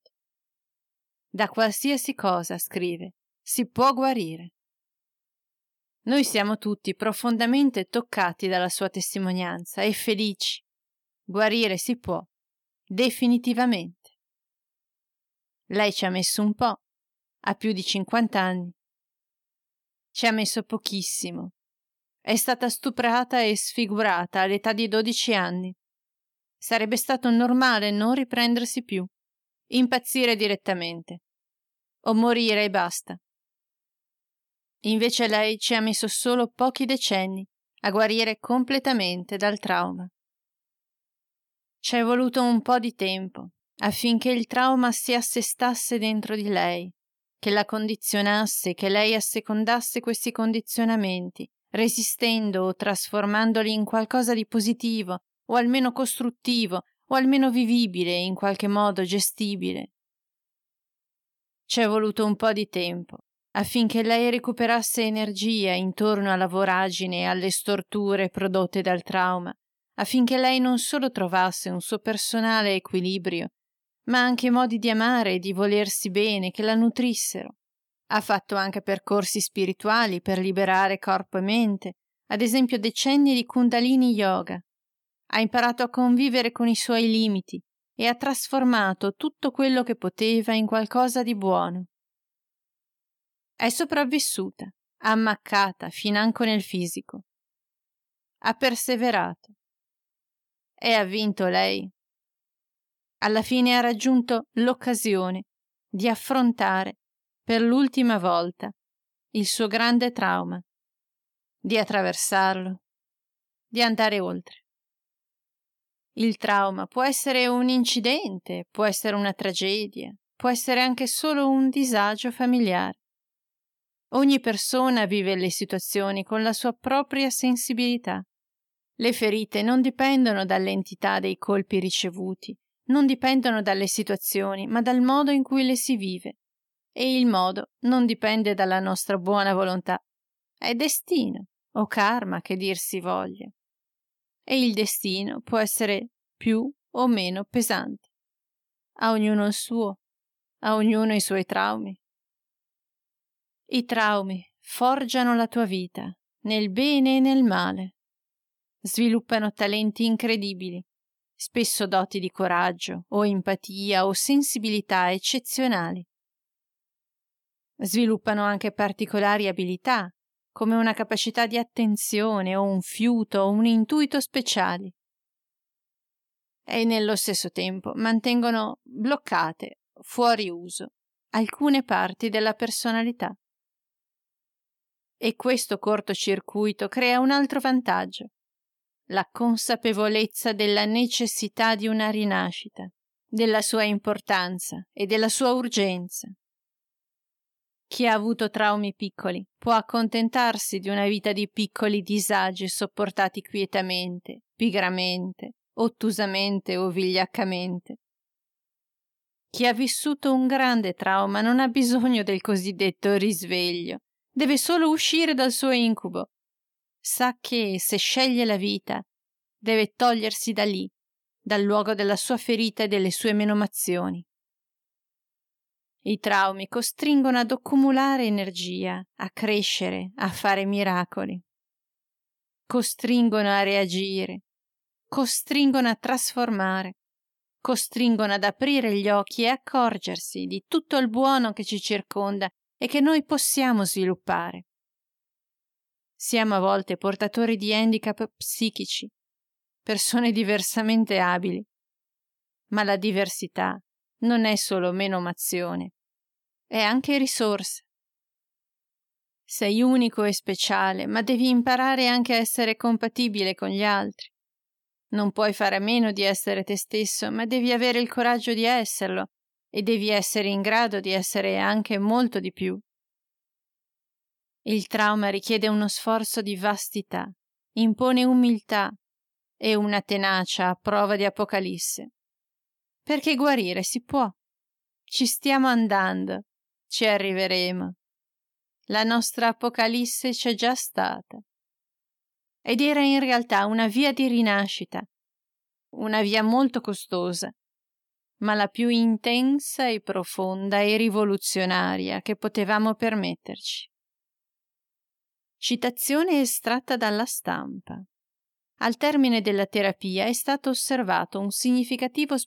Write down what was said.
Da qualsiasi cosa, scrive, si può guarire. Noi siamo tutti profondamente toccati dalla sua testimonianza e felici. Guarire si può, definitivamente. Lei ci ha messo un po', ha più di 50 anni. Ci ha messo pochissimo. È stata stuprata e sfigurata all'età di dodici anni. Sarebbe stato normale non riprendersi più, impazzire direttamente o morire e basta. Invece lei ci ha messo solo pochi decenni a guarire completamente dal trauma. Ci è voluto un po' di tempo affinché il trauma si assestasse dentro di lei. Che la condizionasse, che lei assecondasse questi condizionamenti, resistendo o trasformandoli in qualcosa di positivo o almeno costruttivo o almeno vivibile e in qualche modo gestibile. Ci è voluto un po' di tempo affinché lei recuperasse energia intorno alla voragine e alle storture prodotte dal trauma, affinché lei non solo trovasse un suo personale equilibrio ma anche modi di amare e di volersi bene che la nutrissero. Ha fatto anche percorsi spirituali per liberare corpo e mente, ad esempio decenni di kundalini yoga. Ha imparato a convivere con i suoi limiti e ha trasformato tutto quello che poteva in qualcosa di buono. È sopravvissuta, ammaccata financo nel fisico. Ha perseverato. E ha vinto lei alla fine ha raggiunto l'occasione di affrontare per l'ultima volta il suo grande trauma, di attraversarlo, di andare oltre. Il trauma può essere un incidente, può essere una tragedia, può essere anche solo un disagio familiare. Ogni persona vive le situazioni con la sua propria sensibilità. Le ferite non dipendono dall'entità dei colpi ricevuti. Non dipendono dalle situazioni, ma dal modo in cui le si vive. E il modo non dipende dalla nostra buona volontà. È destino o karma che dir si voglia. E il destino può essere più o meno pesante. A ognuno il suo, a ognuno i suoi traumi. I traumi forgiano la tua vita nel bene e nel male. Sviluppano talenti incredibili. Spesso doti di coraggio o empatia o sensibilità eccezionali. Sviluppano anche particolari abilità, come una capacità di attenzione o un fiuto o un intuito speciali. E nello stesso tempo mantengono bloccate, fuori uso, alcune parti della personalità. E questo cortocircuito crea un altro vantaggio la consapevolezza della necessità di una rinascita, della sua importanza e della sua urgenza. Chi ha avuto traumi piccoli può accontentarsi di una vita di piccoli disagi sopportati quietamente, pigramente, ottusamente o vigliacamente. Chi ha vissuto un grande trauma non ha bisogno del cosiddetto risveglio, deve solo uscire dal suo incubo sa che se sceglie la vita deve togliersi da lì, dal luogo della sua ferita e delle sue menomazioni. I traumi costringono ad accumulare energia, a crescere, a fare miracoli, costringono a reagire, costringono a trasformare, costringono ad aprire gli occhi e accorgersi di tutto il buono che ci circonda e che noi possiamo sviluppare. Siamo a volte portatori di handicap psichici, persone diversamente abili. Ma la diversità non è solo menomazione, è anche risorsa. Sei unico e speciale, ma devi imparare anche a essere compatibile con gli altri. Non puoi fare a meno di essere te stesso, ma devi avere il coraggio di esserlo e devi essere in grado di essere anche molto di più. Il trauma richiede uno sforzo di vastità, impone umiltà e una tenacia a prova di apocalisse. Perché guarire si può. Ci stiamo andando, ci arriveremo. La nostra apocalisse c'è già stata. Ed era in realtà una via di rinascita, una via molto costosa, ma la più intensa e profonda e rivoluzionaria che potevamo permetterci. Citazione estratta dalla stampa. Al termine della terapia è stato osservato un significativo